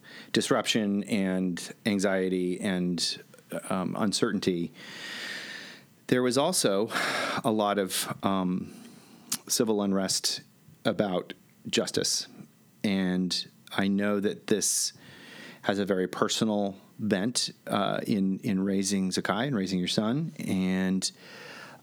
disruption and anxiety and um, uncertainty, there was also a lot of um, civil unrest about. Justice, and I know that this has a very personal bent uh, in in raising Zakai and raising your son. And